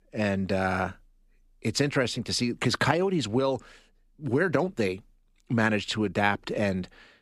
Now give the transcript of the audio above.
and. Uh, it's interesting to see, because coyotes will, where don't they manage to adapt and,